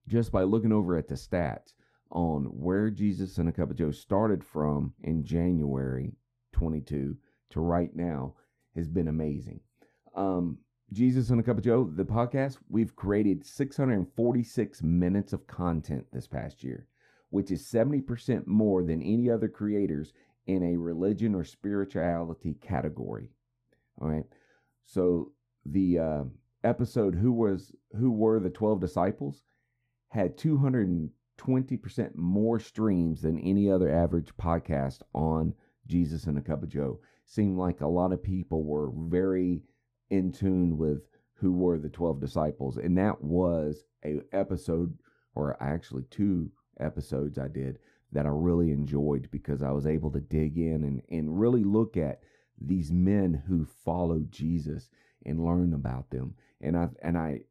Just by looking over at the stats on where Jesus and a cup of Joe started from in January twenty two to right now has been amazing. Um, Jesus and a cup of Joe, the podcast, we've created six hundred and forty six minutes of content this past year, which is seventy percent more than any other creators in a religion or spirituality category. All right, so the uh, episode who was who were the twelve disciples had 220% more streams than any other average podcast on Jesus and a cup of joe seemed like a lot of people were very in tune with who were the 12 disciples and that was a episode or actually two episodes I did that I really enjoyed because I was able to dig in and, and really look at these men who followed Jesus and learn about them and I, and I